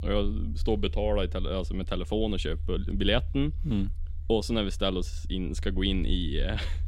Och jag står och betalar tele- alltså med telefon och köper biljetten. Mm. Och sen när vi ställer oss in ska gå in i,